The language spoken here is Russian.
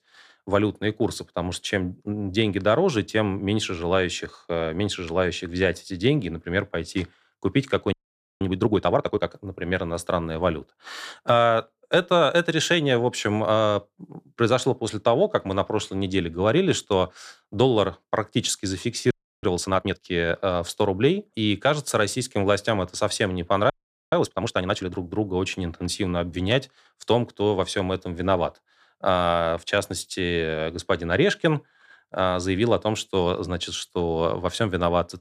валютные курсы потому что чем деньги дороже тем меньше желающих а, меньше желающих взять эти деньги и, например пойти купить какой-нибудь другой товар, такой как, например, иностранная валюта. Это, это решение, в общем, произошло после того, как мы на прошлой неделе говорили, что доллар практически зафиксировался на отметке в 100 рублей, и, кажется, российским властям это совсем не понравилось, потому что они начали друг друга очень интенсивно обвинять в том, кто во всем этом виноват. В частности, господин Орешкин, заявил о том, что, значит, что во всем виноват